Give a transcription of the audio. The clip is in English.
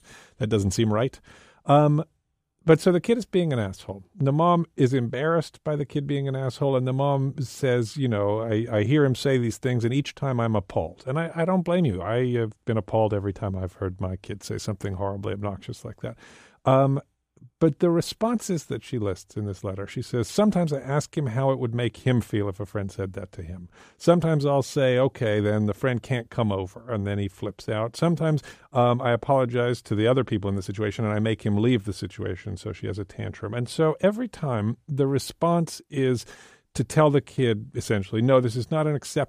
That doesn't seem right. Um, but so the kid is being an asshole. The mom is embarrassed by the kid being an asshole, and the mom says, You know, I, I hear him say these things, and each time I'm appalled. And I, I don't blame you. I have been appalled every time I've heard my kid say something horribly obnoxious like that. Um, but the responses that she lists in this letter, she says, Sometimes I ask him how it would make him feel if a friend said that to him. Sometimes I'll say, OK, then the friend can't come over, and then he flips out. Sometimes um, I apologize to the other people in the situation and I make him leave the situation so she has a tantrum. And so every time the response is, to tell the kid essentially, no, this is not an